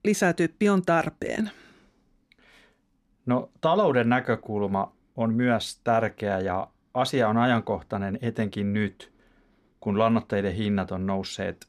lisätyyppi on tarpeen. No, talouden näkökulma on myös tärkeä ja asia on ajankohtainen etenkin nyt, kun lannoitteiden hinnat on nousseet